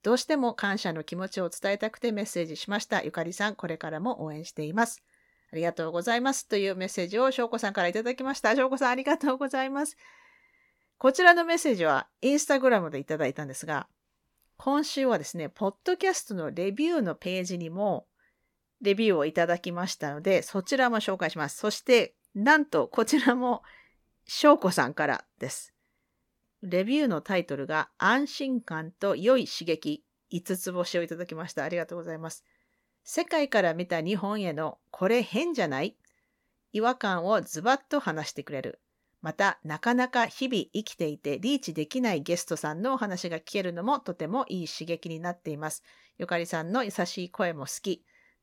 どうしても感謝の気持ちを伝えたくてメッセージしました。ゆかりさん、これからも応援しています。ありがとうございます。というメッセージを翔子さんからいただきました。翔子さん、ありがとうございます。こちらのメッセージはインスタグラムでいただいたんですが、今週はですね、ポッドキャストのレビューのページにもレビューをいただきましたので、そちらも紹介します。そして、なんとこちらも、翔子さんからです。レビューのタイトルが、安心感と良い刺激。五つ星をいただきました。ありがとうございます。世界から見た日本への、これ変じゃない違和感をズバッと話してくれる。また、なかなか日々生きていてリーチできないゲストさんのお話が聞けるのも、とても良い,い刺激になっています。よかりさんの優しい声も好き。